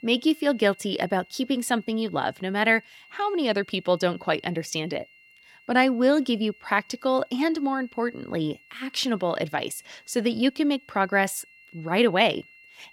make you feel guilty about keeping something you love, no matter how many other people don't quite understand it. But I will give you practical and more importantly, actionable advice so that you can make progress right away.